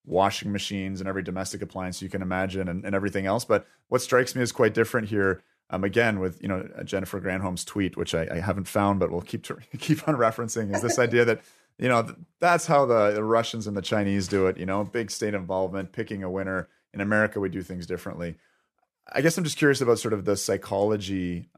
washing machines and every domestic appliance you can imagine and, and everything else. But what strikes me is quite different here. Um. Again, with you know Jennifer Granholm's tweet, which I, I haven't found, but we'll keep to keep on referencing, is this idea that you know that's how the, the Russians and the Chinese do it. You know, big state involvement, picking a winner. In America, we do things differently. I guess I'm just curious about sort of the psychology,